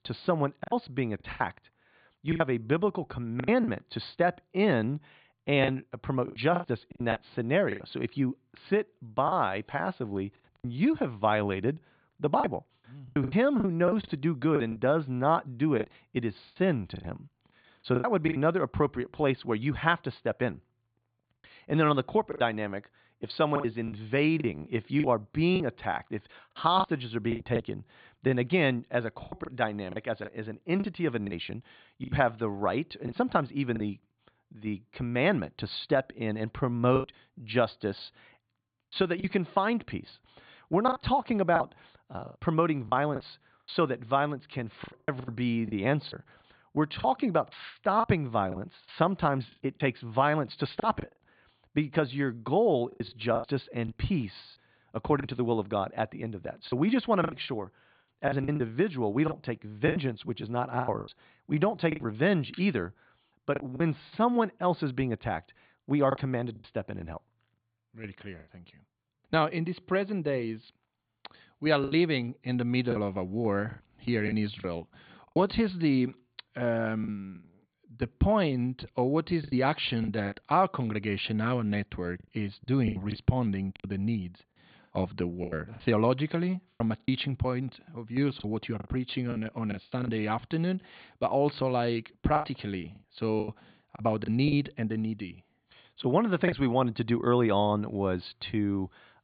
to someone else being attacked, you have a biblical commandment to step in and promote justice in that scenario. So if you sit by passively, then you have violated the Bible. Mm. To him who knows to do good and does not do it, it is sin to him. So that would be another appropriate place where you have to step in. And then on the corporate dynamic, if someone is invading, if you are being attacked, if hostages are being taken, then again, as a corporate dynamic, as, a, as an entity of a nation, you have the right and sometimes even the, the commandment to step in and promote justice so that you can find peace. We're not talking about uh, promoting violence so that violence can forever be the answer. We're talking about stopping violence. Sometimes it takes violence to stop it. Because your goal is justice and peace according to the will of God at the end of that. So we just want to make sure as an individual, we don't take vengeance, which is not ours. We don't take revenge either. But when someone else is being attacked, we are commanded to step in and help. Very really clear. Thank you. Now, in these present days, we are living in the middle of a war here in Israel. What is the. Um... The point, or what is the action that our congregation, our network, is doing responding to the needs of the world? Theologically, from a teaching point of view, so what you are preaching on, on a Sunday afternoon, but also like practically, so about the need and the needy. So one of the things we wanted to do early on was to